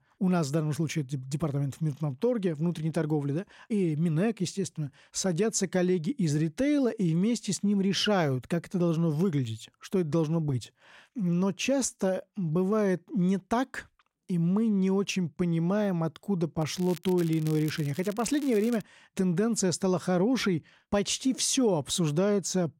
у нас в данном случае это департамент в Минтном торге, внутренней торговли, да, и Минэк, естественно, садятся коллеги из ритейла и вместе с ним решают, как это должно выглядеть, что это должно быть. Но часто бывает не так и мы не очень понимаем, откуда пошло то или иное решение. Хотя в последнее время тенденция стала хорошей, почти все обсуждается